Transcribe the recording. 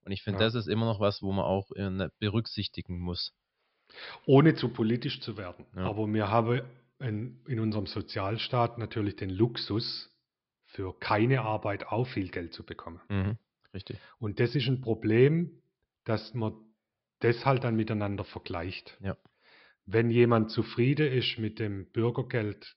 Und ich finde, ja. das ist immer noch was, wo man auch berücksichtigen muss. Ohne zu politisch zu werden. Ja. Aber wir haben in unserem Sozialstaat natürlich den Luxus, für keine Arbeit auch viel Geld zu bekommen. Mhm. Richtig. Und das ist ein Problem, dass man. Das halt dann miteinander vergleicht. Ja. Wenn jemand zufrieden ist mit dem Bürgergeld,